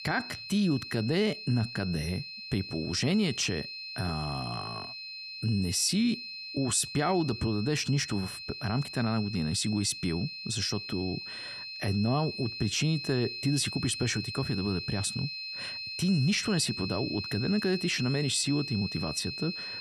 Как ти и откъде накъде, при положение, че. А не си успял да продадеш нищо в рамките на една година и си го изпил, защото една от причините ти да си купиш спешът и кофе да бъде прясно, ти нищо не си продал, откъде на къде ти ще намериш силата и мотивацията